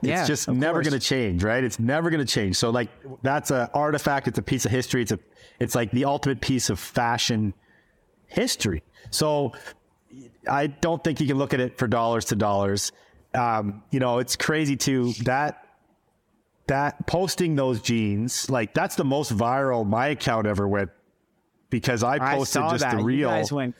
Yeah, it's just never going to change, right? It's never going to change. So like that's a artifact, it's a piece of history, it's a it's like the ultimate piece of fashion history. So I don't think you can look at it for dollars to dollars. Um you know, it's crazy to that that posting those jeans, like that's the most viral my account ever went because I posted I saw just that. the real. You guys